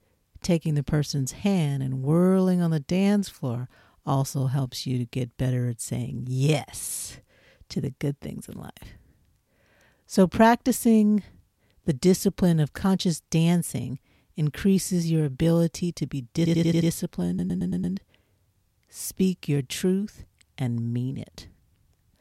taking the person's hand and whirling on the dance floor also helps you to get better at saying yes to the good things in life. So, practicing the discipline of conscious dancing increases your ability to be disciplined, speak your truth, and mean it.